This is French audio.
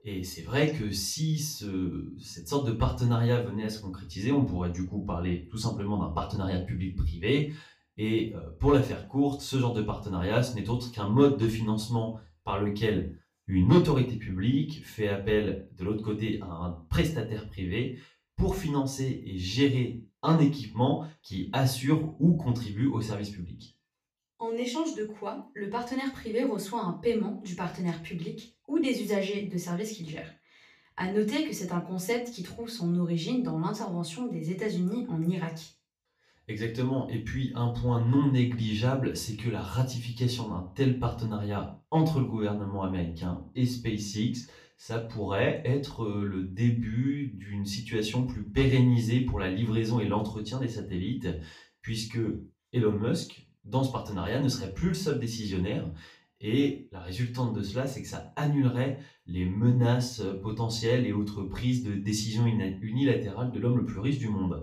Et c'est vrai que si ce, cette sorte de partenariat venait à se concrétiser, on pourrait du coup parler tout simplement d'un partenariat public-privé. Et pour la faire courte, ce genre de partenariat, ce n'est autre qu'un mode de financement par lequel une autorité publique fait appel de l'autre côté à un prestataire privé pour financer et gérer un équipement qui assure ou contribue au service public. En échange de quoi, le partenaire privé reçoit un paiement du partenaire public ou des usagers de services qu'il gère. À noter que c'est un concept qui trouve son origine dans l'intervention des États-Unis en Irak. Exactement, et puis un point non négligeable, c'est que la ratification d'un tel partenariat entre le gouvernement américain et SpaceX, ça pourrait être le début d'une situation plus pérennisée pour la livraison et l'entretien des satellites puisque Elon Musk dans ce partenariat ne serait plus le seul décisionnaire. Et la résultante de cela, c'est que ça annulerait les menaces potentielles et autres prises de décisions in- unilatérales de l'homme le plus riche du monde.